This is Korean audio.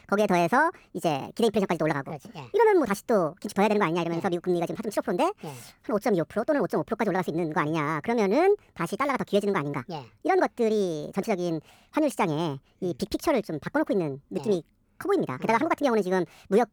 거기에 더해서 이제 기대 인플레이션까지도 올라가고. 그렇지. 예. 이러면 뭐 다시 또 긴축 더 해야 되는 거 아니냐 이러면서 예. 미국 금리가 지금 4.75%인데 예. 한5.25% 또는 5.5%까지 올라갈 수 있는 거 아니냐. 그러면은 다시 달러가 더 귀해지는 거 아닌가. 예. 이런 것들이 전체적인 환율 시장에 이빅 픽처를 좀 바꿔놓고 있는 느낌이 예. 초보입니다. 게다가 어. 한국 같은 경우는 지금 무역